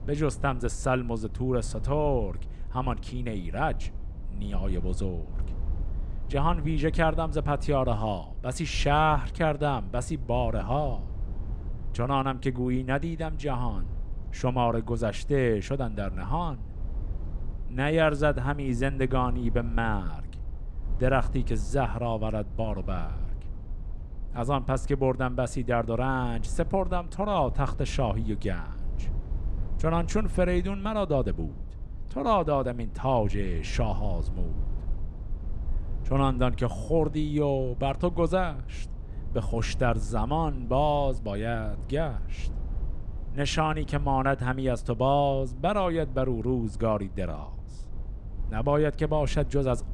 به جستم ز سلم و ز تور سترک همان کین ایرج نیای بزرگ جهان ویژه کردم ز پتیاره ها بسی شهر کردم بسی باره ها چنانم که گویی ندیدم جهان شمار گذشته شدن در نهان نیرزد همی زندگانی به مرگ درختی که زهر آورد بار و بر از آن پس که بردم بسی درد و رنج سپردم تو را تخت شاهی و گنج چنان چون فریدون مرا داده بود تو را دادم این تاج شاه آزمود چنان دان که خوردی و بر تو گذشت به خوش در زمان باز باید گشت نشانی که ماند همی از تو باز براید بر او روزگاری دراز نباید که باشد جز از